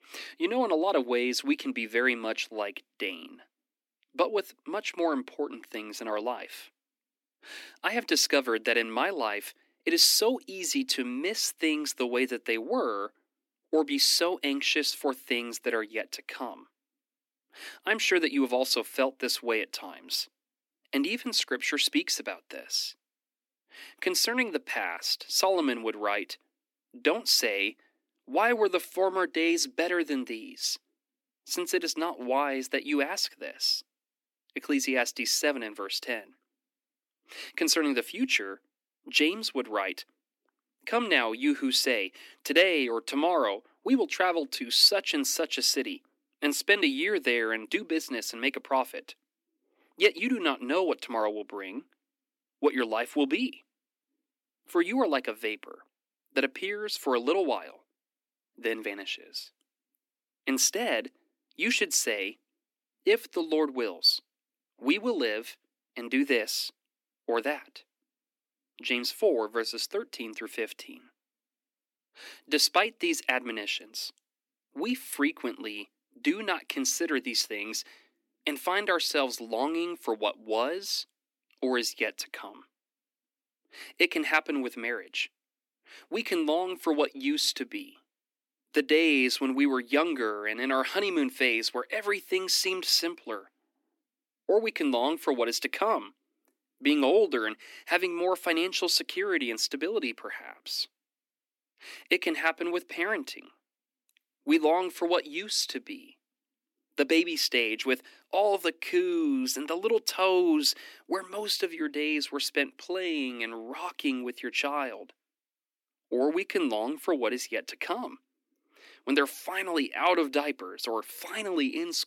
You know, in a lot of ways, we can be very much like Dane, but with much more important things in our life. I have discovered that in my life, it is so easy to miss things the way that they were, or be so anxious for things that are yet to come. I'm sure that you have also felt this way at times. And even Scripture speaks about this. Concerning the past, Solomon would write, Don't say, Why were the former days better than these? Since it is not wise that you ask this. Ecclesiastes 7 and verse 10. Concerning the future, James would write, Come now, you who say, Today or tomorrow, we will travel to such and such a city, and spend a year there and do business and make a profit. Yet you do not know what tomorrow will bring, what your life will be. For you are like a vapor that appears for a little while, then vanishes. Instead, you should say, If the Lord wills, we will live and do this or that. James 4, verses 13 through 15. Despite these admonitions, we frequently do not consider these things. And find ourselves longing for what was or is yet to come. It can happen with marriage. We can long for what used to be, the days when we were younger and in our honeymoon phase where everything seemed simpler. Or we can long for what is to come, being older and having more financial security and stability, perhaps. It can happen with parenting. We long for what used to be. The baby stage with all the coos and the little toes where most of your days were spent playing and rocking with your child. Or we can long for what is yet to come, when they're finally out of diapers, or finally in